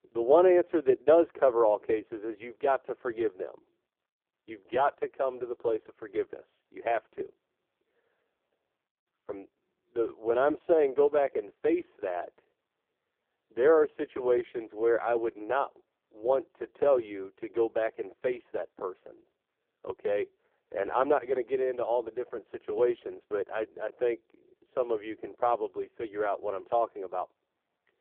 the one answer that does cover all cases is you've got to forgive them you've got to come to the place of forgiveness you have to from the when i'm saying go back and face that there are situations where I would not want to tell you to go back and face that person. Okay. And I'm not going to get into all the different situations, but I, I think some of you can probably figure out what I'm talking about.